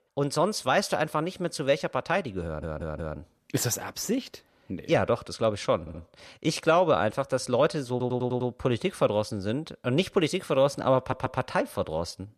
und sonst weißt du einfach nicht mehr, zu welcher Partei die gehören. Ist das, das Absicht? Nee. ja doch das glaube ich schon ich glaube einfach dass leute so politikverdrossen sind und nicht politikverdrossen aber parteiverdrossen ja,